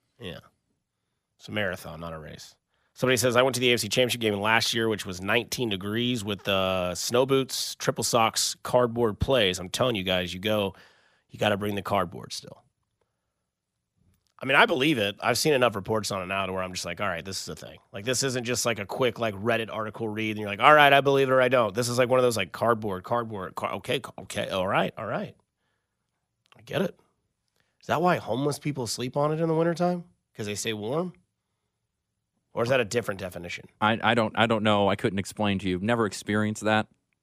Yeah, it's a marathon, not a race. Somebody says, I went to the AFC championship game last year, which was 19 degrees with the uh, snow boots, triple socks, cardboard plays. I'm telling you guys, you go, you got to bring the cardboard still. I mean, I believe it. I've seen enough reports on it now to where I'm just like, all right, this is a thing. Like this isn't just like a quick like Reddit article read and you're like, all right, I believe it or I don't. This is like one of those like cardboard, cardboard. Car- okay. Okay. All right. All right. I get it. Is that why homeless people sleep on it in the wintertime? Because they stay warm, or is that a different definition? I, I don't I don't know I couldn't explain to you I've never experienced that.